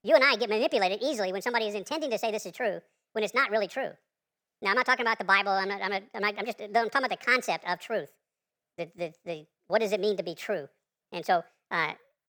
You and I get manipulated easily when somebody is intending to say this is true when it's not really true. Now, I'm not talking about the Bible. I'm, a, I'm, a, I'm, not, I'm just I'm talking about the concept of truth. The, the, the, what does it mean to be true? And so uh,